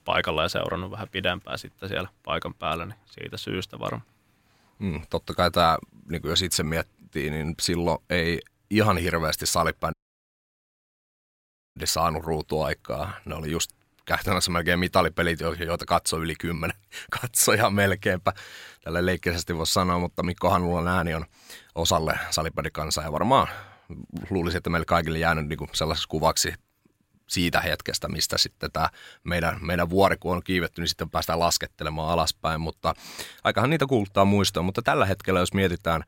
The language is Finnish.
paikalla ja seurannut vähän pidempään sitten siellä paikan päällä, niin siitä syystä varmaan. Mm, totta kai tämä, niin kuin jos itse miettii, niin silloin ei ihan hirveästi salibändi saanut aikaa. Ne oli just käytännössä melkein mitalipelit, joita katsoi yli kymmenen katsoja melkeinpä. tälle leikkisesti voisi sanoa, mutta Mikko Hannula ääni on osalle kanssa ja varmaan luulisi, että meillä kaikille jäänyt niinku sellaisessa kuvaksi siitä hetkestä, mistä sitten tämä meidän, meidän vuori, kun on kiivetty, niin sitten päästään laskettelemaan alaspäin, mutta aikahan niitä kuuluttaa muistaa, mutta tällä hetkellä, jos mietitään,